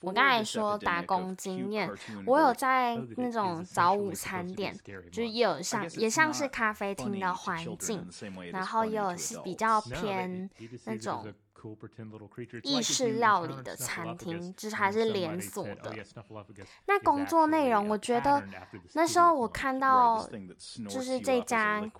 我刚才说打工经验，我有在那种早午餐店，就是也有像也像是咖啡厅的环境，然后也有是比较偏那种。意式料理的餐厅，就是还是连锁的。那工作内容，我觉得那时候我看到就是这家